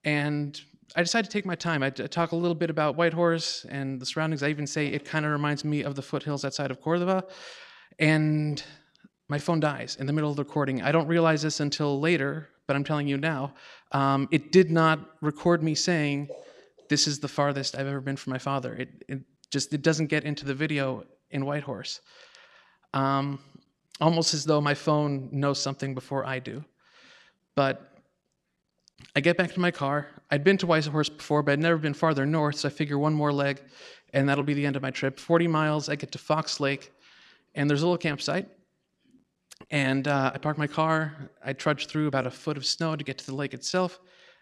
and I decided to take my time. I talk a little bit about Whitehorse and the surroundings. I even say it kind of reminds me of the foothills outside of Cordova. And my phone dies in the middle of the recording. I don't realize this until later, but I'm telling you now. Um, it did not record me saying this is the farthest I've ever been from my father. It, it just it doesn't get into the video in Whitehorse. Um, almost as though my phone knows something before I do. But I get back to my car. I'd been to Wisehorse before, but I'd never been farther north, so I figure one more leg, and that'll be the end of my trip. 40 miles, I get to Fox Lake, and there's a little campsite. And uh, I park my car, I trudge through about a foot of snow to get to the lake itself.